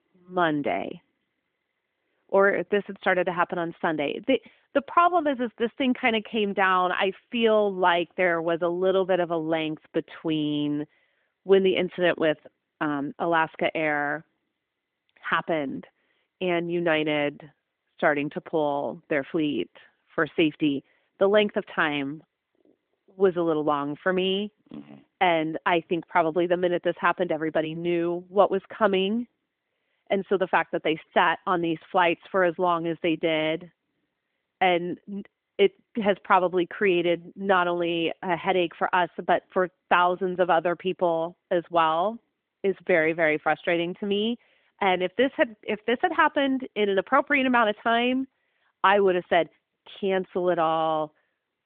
Monday or if this had started to happen on Sunday the the problem is is this thing kind of came down. I feel like there was a little bit of a length between when the incident with um, Alaska Air happened and United starting to pull their fleet for safety the length of time was a little long for me mm-hmm. and i think probably the minute this happened everybody knew what was coming and so the fact that they sat on these flights for as long as they did and it has probably created not only a headache for us but for thousands of other people as well is very very frustrating to me and if this had if this had happened in an appropriate amount of time i would have said cancel it all